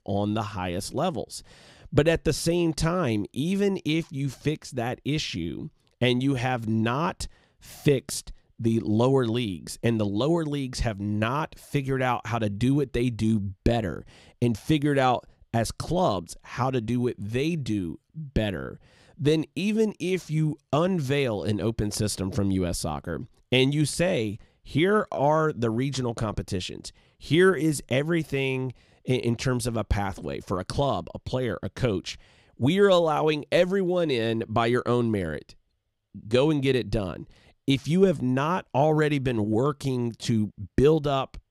on the highest levels but at the same time, even if you fix that issue and you have not fixed the lower leagues and the lower leagues have not figured out how to do what they do better and figured out as clubs how to do what they do better, then even if you unveil an open system from U.S. soccer and you say, here are the regional competitions, here is everything. In terms of a pathway for a club, a player, a coach, we are allowing everyone in by your own merit. Go and get it done. If you have not already been working to build up